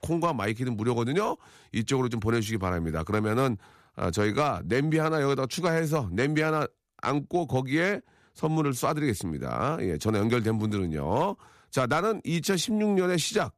콩과 마이키는 무료거든요. 이쪽으로 좀 보내주시기 바랍니다. 그러면은, 어, 저희가 냄비 하나 여기다가 추가해서 냄비 하나 안고 거기에 선물을 쏴드리겠습니다. 예. 전에 연결된 분들은요. 자, 나는 2016년의 시작